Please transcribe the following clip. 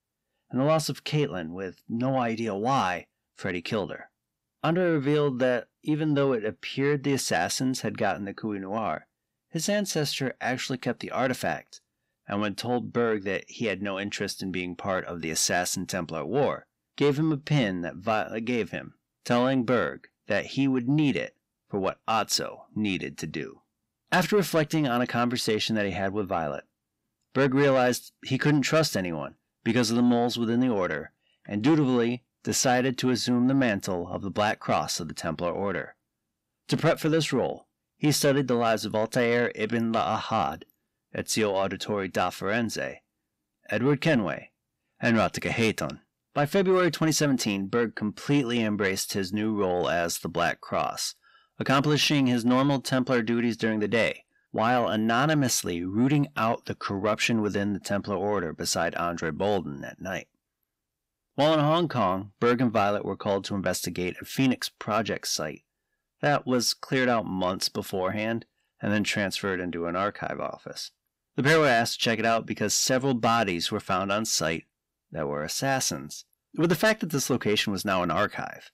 and the loss of Caitlin, with no idea why Freddy killed her. Andre revealed that even though it appeared the assassins had gotten the Couille Noir, his ancestor actually kept the artifact, and when told Berg that he had no interest in being part of the Assassin Templar War, gave him a pin that Violet gave him, telling Berg that he would need it for what Otso needed to do. After reflecting on a conversation that he had with Violet, Berg realized he couldn't trust anyone because of the moles within the Order, and dutifully decided to assume the mantle of the Black Cross of the Templar Order. To prep for this role, he studied the lives of Altair ibn La ahad Ezio Auditore da Firenze, Edward Kenway, and Rataka Hayton. By February 2017, Berg completely embraced his new role as the Black Cross. Accomplishing his normal Templar duties during the day, while anonymously rooting out the corruption within the Templar Order beside Andre Bolden at night. While in Hong Kong, Berg and Violet were called to investigate a Phoenix Project site that was cleared out months beforehand and then transferred into an archive office. The pair were asked to check it out because several bodies were found on site that were assassins. With the fact that this location was now an archive,